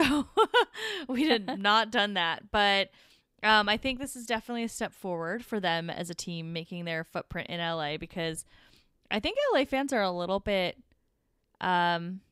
we did not done that but um i think this is definitely a step forward for them as a team making their footprint in la because i think la fans are a little bit um